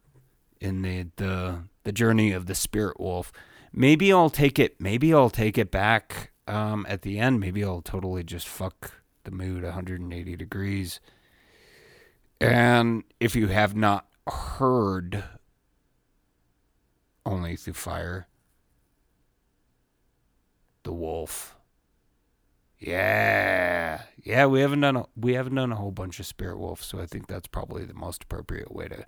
in the, the the journey of the Spirit Wolf. Maybe I'll take it. Maybe I'll take it back um, at the end. Maybe I'll totally just fuck the mood 180 degrees. And if you have not heard, only through fire. The wolf. Yeah, yeah, we haven't done a we haven't done a whole bunch of spirit wolves, so I think that's probably the most appropriate way to